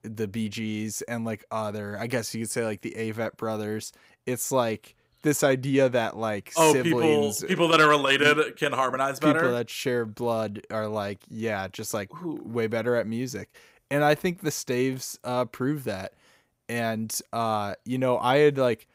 the BGs and like other. I guess you could say like the Avett brothers. It's like this idea that like oh siblings, people, people that are related can harmonize better people that share blood are like yeah just like Ooh. way better at music and i think the staves uh proved that and uh you know i had like